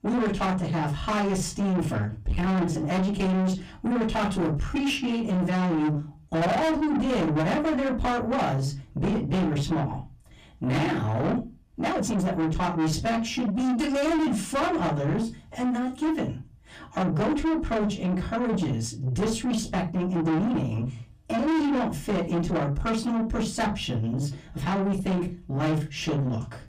We were taught to have high esteem for parents and educators. We were taught to appreciate and value all who did whatever their part was, be it big or small. Now, now it seems that we're taught respect should be demanded from others and not given. Our go to approach encourages disrespecting and demeaning any who don't fit into our personal perceptions of how we think life should look.